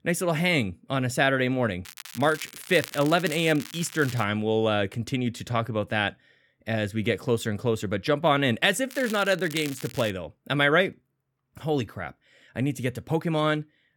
nice little hang on a Saturday morning, March fifth, 11 a.m. Eastern time. We'll uh, continue to talk about that as we get closer and closer. But jump on in, as if there's not other games to play, though. Am I right? Holy crap! I need to get to Pokemon.